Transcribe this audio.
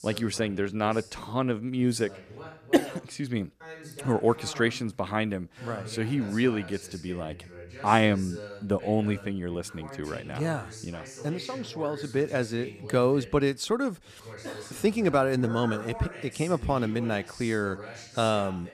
like you were saying there's not a ton of music excuse me or orchestrations behind him right so he really gets to be like i am the only thing you're listening to right now yeah you know and the song swells a bit as it goes but it's sort of thinking about it in the moment it, it came upon a midnight clear um,